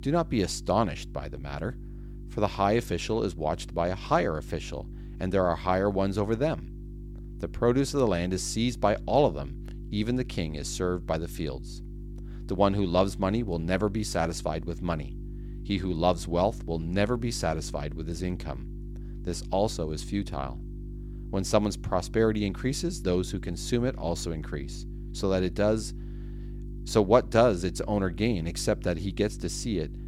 do not be astonished by the matter, for the high official is watched by a higher official and there are higher ones over them the produce of the land is seized by all of them even the king is served by the fields the one who loves money will never be satisfied with money he who loves wealth will never be satisfied with his income this also is futile when someone's prosperity increases those who consume it also increase so that it does so what does its owner gain except that he gets to see it